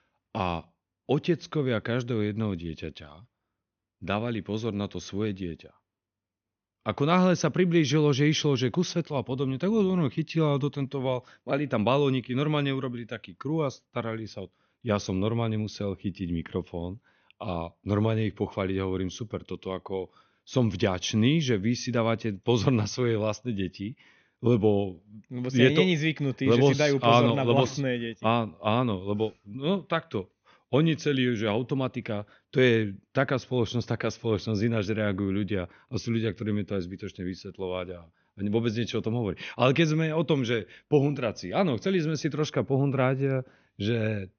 A oteckovia každého jedného dieťaťa dávali pozor na to svoje dieťa ako náhle sa priblížilo, že išlo, že ku svetlo a podobne, tak ho chytil a dotentoval. Mali tam balóniky, normálne urobili taký kruh a starali sa. Ja som normálne musel chytiť mikrofón a normálne ich pochváliť. A hovorím, super, toto ako som vďačný, že vy si dávate pozor na svoje vlastné deti, lebo... Lebo si je to, nie zvyknutý, že si dajú pozor áno, na vlastné si, deti. Áno, áno lebo no, takto. Oni celí, že automatika, to je taká spoločnosť, taká spoločnosť, ináč reagujú ľudia. A sú ľudia, ktorým je to aj zbytočne vysvetľovať a ani vôbec niečo o tom hovorí. Ale keď sme o tom, že pohundraci. Áno, chceli sme si troška pohundrať, že